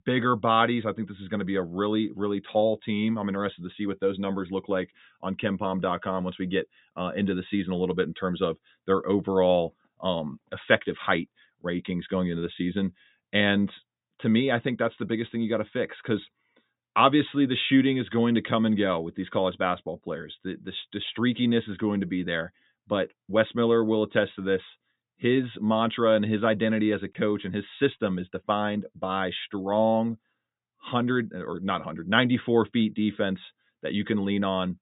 bigger bodies. I think this is going to be a really, really tall team. I'm interested to see what those numbers look like on KenPom.com once we get uh, into the season a little bit in terms of their overall um, effective height rankings going into the season. And to me, I think that's the biggest thing you got to fix because obviously, the shooting is going to come and go with these college basketball players. The the, the streakiness is going to be there. But Wes Miller will attest to this. His mantra and his identity as a coach and his system is defined by strong, hundred or not hundred, ninety four feet defense that you can lean on